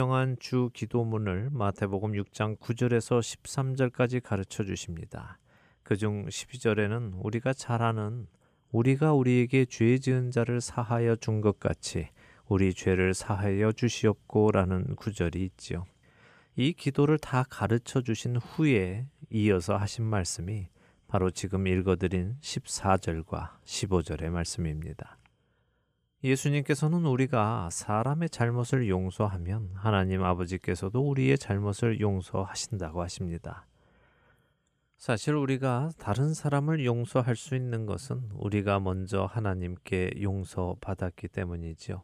주 기도문을 마태복음 6장 9절에서 13절까지 가르쳐 주십니다. 그중 12절에는 우리가 잘 아는. 우리가 우리에게 죄 지은 자를 사하여 준것 같이 우리 죄를 사하여 주시었고 라는 구절이 있죠. 이 기도를 다 가르쳐 주신 후에 이어서 하신 말씀이 바로 지금 읽어드린 14절과 15절의 말씀입니다. 예수님께서는 우리가 사람의 잘못을 용서하면 하나님 아버지께서도 우리의 잘못을 용서하신다고 하십니다. 사실 우리가 다른 사람을 용서할 수 있는 것은 우리가 먼저 하나님께 용서받았기 때문이지요.